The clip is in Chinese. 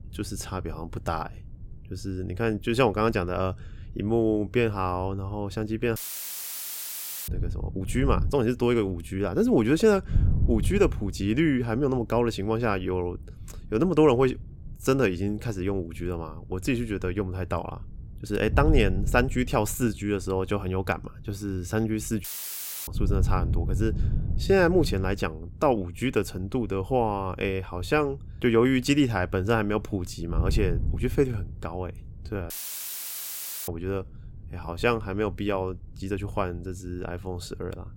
就是差别好像不大哎。就是你看，就像我刚刚讲的，呃，荧幕变好，然后相机变那个什么五 G 嘛，重点是多一个五 G 啊。但是我觉得现在五 G 的普及率还没有那么高的情况下，有有那么多人会真的已经开始用五 G 了吗？我自己就觉得用不太到啦。就是诶、欸，当年三 G 跳四 G 的时候就很有感嘛，就是三 G 四 G 网速真的差很多，可是。现在目前来讲，到五 G 的程度的话，哎、欸，好像就由于基地台本身还没有普及嘛，而且五 G 费率很高、欸，哎，对啊，我觉得哎、欸，好像还没有必要急着去换这只 iPhone 十二啦